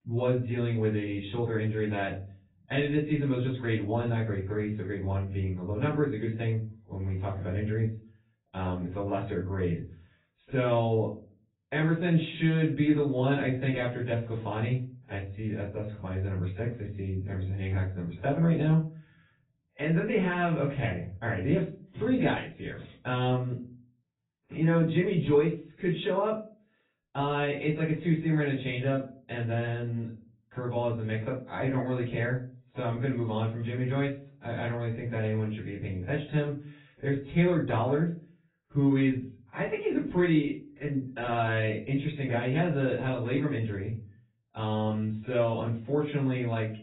was dealing with a shoulder injury that ended his season, but was just grade one, not grade three. So grade one being a low number is a good thing when we talk about injuries. Um, it's a lesser grade, so Emerson should be the one I think after descofani I see as the is number six, I see Emerson Hancock's number seven right now, and then they have okay, all right, they have three guys here. Um, you know, Jimmy Joyce could show up. Uh, it's like a two seamer and a changeup. And then curveball is a mix-up. I don't really care, so I'm going to move on from Jimmy Joyce. I, I don't really think that anyone should be paying attention to him. There's Taylor Dollard, who is I think he's a pretty in, uh, interesting guy. He has a had a labrum injury, um, so unfortunately, like